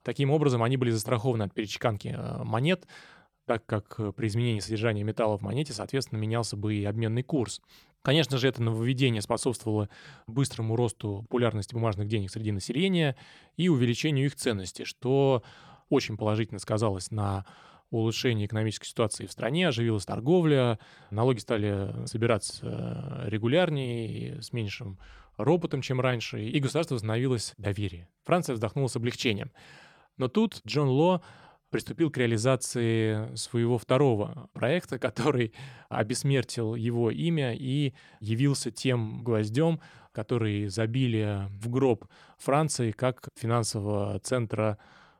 Таким образом, они были застрахованы от перечеканки монет, так как при изменении содержания металла в монете, соответственно, менялся бы и обменный курс. Конечно же, это нововведение способствовало быстрому росту популярности бумажных денег среди населения и увеличению их ценности, что очень положительно сказалось на улучшении экономической ситуации в стране, оживилась торговля, налоги стали собираться регулярнее, с меньшим роботом, чем раньше, и государство восстановилось доверие. Франция вздохнула с облегчением. Но тут Джон Ло приступил к реализации своего второго проекта, который обессмертил его имя и явился тем гвоздем, который забили в гроб Франции как финансового центра.